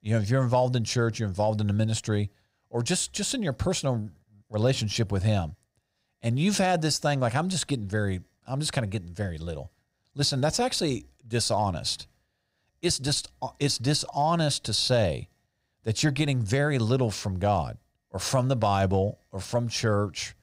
you know if you're involved in church you're involved in the ministry or just just in your personal relationship with him and you've had this thing like i'm just getting very i'm just kind of getting very little listen that's actually dishonest it's just it's dishonest to say that you're getting very little from god or from the bible or from church